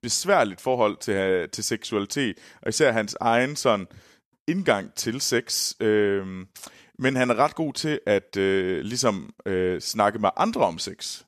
besværligt forhold til til seksualitet, og ser hans egen sådan, indgang til sex. Øh, men han er ret god til at øh, ligesom, øh, snakke med andre om sex.